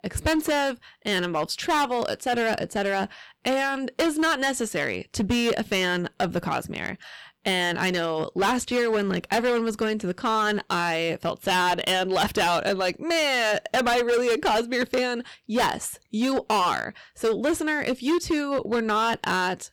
expensive and involves travel, etc., etc., and is not necessary to be a fan of the Cosmere. And I know last year when like everyone was going to the con, I felt sad and left out. And like, man, am I really a Cosmere fan? Yes, you are. So, listener, if you two were not at